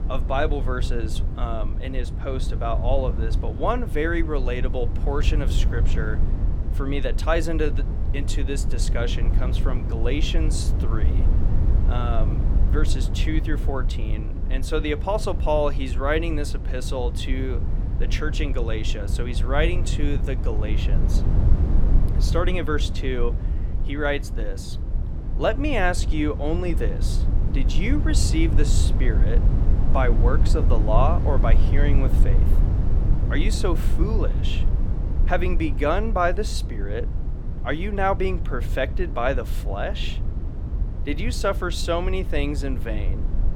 of Bible verses um, in his post about all of this, but one very relatable portion of scripture for me that ties into the, into this discussion comes from Galatians 3, um, verses 2 through 14. And so the Apostle Paul, he's writing this epistle to the church in Galatia. So he's writing to the Galatians. And starting at verse 2, he writes this Let me ask you only this Did you receive the Spirit? By works of the law or by hearing with faith? Are you so foolish? Having begun by the Spirit, are you now being perfected by the flesh? Did you suffer so many things in vain,